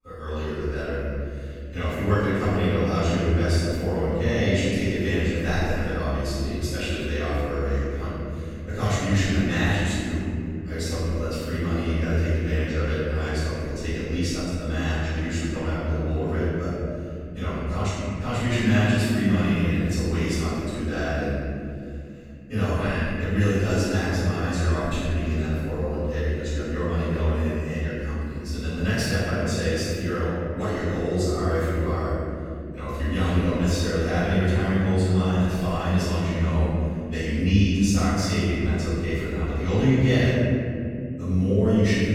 The earlier, the better, and you know, if you work at a company that allows you to invest in a four hundred and one k, you should take advantage of that benefit. Obviously, especially if they offer a con, a contribution that matches you. I always tell people that's free money. You got to take advantage of it, and I always tell people take at least up to the match. I usually don't have them go over it, but you know, cont- contribution match is free money, and it's a waste not to do that. and you know it really does maximize your opportunity in that 401k because you have your money going in and your companies and then the next step i would say is to figure out what your goals are if you are you know if you're young and don't necessarily have any retirement goals in mind that's fine as long as you know that you need to start saving that's okay for now but the older you get the more you should